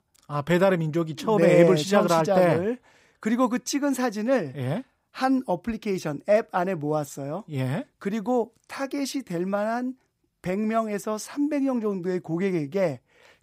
아 배달의 민족이 처음에 네, 앱을 시작을, 처음 시작을 할 때, 그리고 그 찍은 사진을 예. 한 어플리케이션 앱 안에 모았어요. 예, 그리고 타겟이 될 만한 100명에서 300명 정도의 고객에게